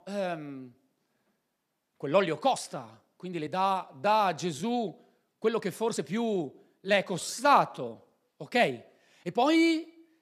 Ehm... Um, quell'olio costa, quindi le dà a Gesù quello che forse più le è costato, ok? E poi